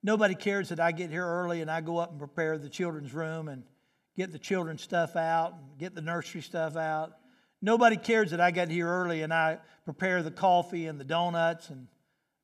Nobody cares that I get here early and I go up and prepare the children's room and Get the children's stuff out, get the nursery stuff out. Nobody cares that I get here early and I prepare the coffee and the donuts and